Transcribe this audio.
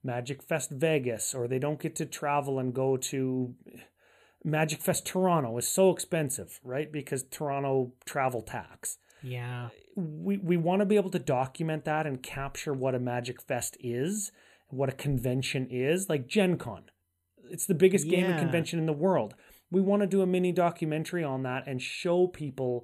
Magic Fest Vegas or they don't get to travel and go to Magic Fest Toronto is so expensive, right? Because Toronto travel tax. Yeah. We we want to be able to document that and capture what a Magic Fest is, what a convention is, like Gen Con. It's the biggest yeah. gaming convention in the world. We want to do a mini documentary on that and show people